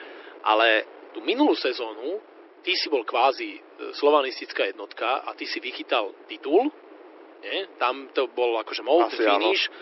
ale tú minulú sezónu ty si bol kvázi slovanistická jednotka a ty si vychytal titul, nie? Tam to bol akože mohutný Asi,